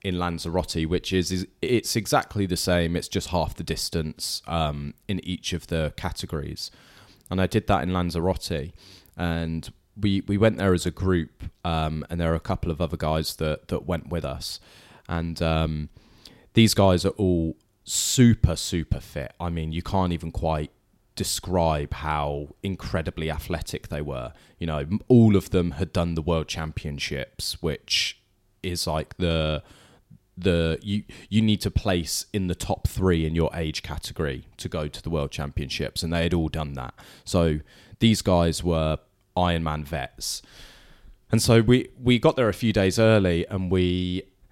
In Lanzarote, which is, is it's exactly the same. It's just half the distance um, in each of the categories, and I did that in Lanzarote, and we we went there as a group, um, and there are a couple of other guys that that went with us, and um, these guys are all super super fit. I mean, you can't even quite describe how incredibly athletic they were. You know, all of them had done the World Championships, which is like the the you you need to place in the top three in your age category to go to the world championships, and they had all done that. So these guys were Ironman vets, and so we we got there a few days early, and we